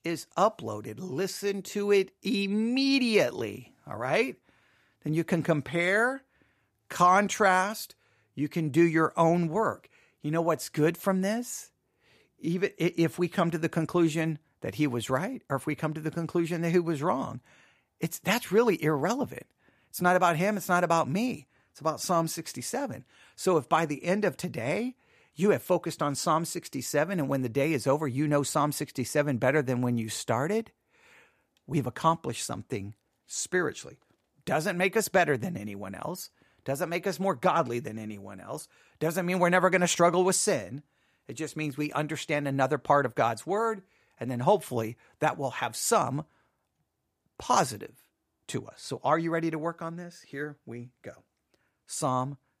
is uploaded. Listen to it immediately. All right. Then you can compare. Contrast, you can do your own work. You know what's good from this? Even if we come to the conclusion that he was right, or if we come to the conclusion that he was wrong, it's, that's really irrelevant. It's not about him, it's not about me, it's about Psalm 67. So if by the end of today, you have focused on Psalm 67, and when the day is over, you know Psalm 67 better than when you started, we've accomplished something spiritually. Doesn't make us better than anyone else. Doesn't make us more godly than anyone else. Doesn't mean we're never going to struggle with sin. It just means we understand another part of God's word. And then hopefully that will have some positive to us. So are you ready to work on this? Here we go Psalm